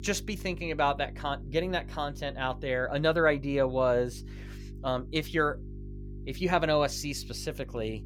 just be thinking about that, con- getting that content out there. Another idea was, um, if you're if you have an OSC specifically,